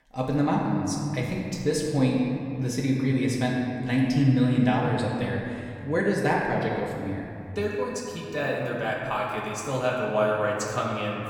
up in the mountains. I think to this point, the city of Greeley has spent $19 million up there. Where does that project go from here? They're going to keep that in their back pocket. They still have the water rights coming in